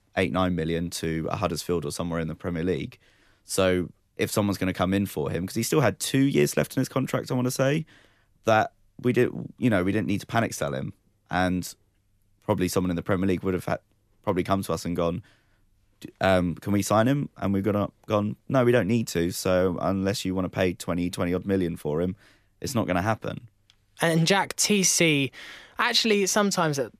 8-9 million to a huddersfield or somewhere in the premier league. so if someone's going to come in for him, because he still had two years left in his contract, i want to say, that we did, you know, we didn't need to panic sell him. and probably someone in the premier league would have had, probably come to us and gone, um, can we sign him? and we've gone, up, gone, no, we don't need to. so unless you want to pay 20-20 odd million for him, it's not going to happen. and jack tc actually, sometimes, at it-